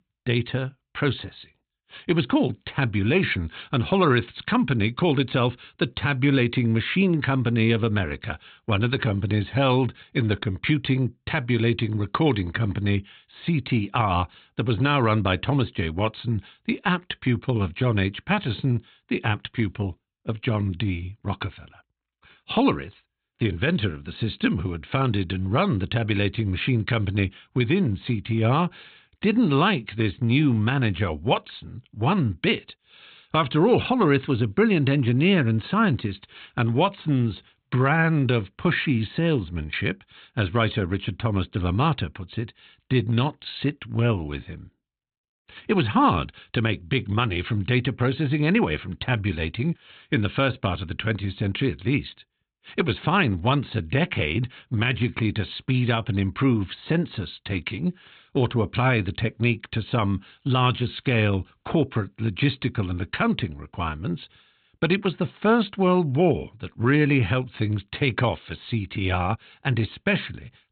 data processing. It was called tabulation, and Hollerith's company called itself the Tabulating Machine Company of America, one of the companies held in the Computing Tabulating Recording Company, CTR, that was now run by Thomas J. Watson, the apt pupil of John H. Patterson, the apt pupil of John D. Rockefeller. Hollerith the inventor of the system, who had founded and run the tabulating machine company within CTR, didn't like this new manager, Watson, one bit. After all, Hollerith was a brilliant engineer and scientist, and Watson's brand of pushy salesmanship, as writer Richard Thomas de la Marta puts it, did not sit well with him. It was hard to make big money from data processing anyway, from tabulating, in the first part of the 20th century at least. It was fine once a decade, magically to speed up and improve census taking, or to apply the technique to some larger scale corporate logistical and accounting requirements, but it was the First World War that really helped things take off for CTR, and especially